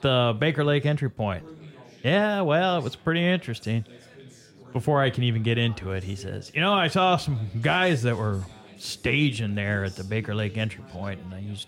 the Baker Lake entry point. Yeah, well, it was pretty interesting. Before I can even get into it, he says, You know, I saw some guys that were staging there at the Baker Lake entry point, and he's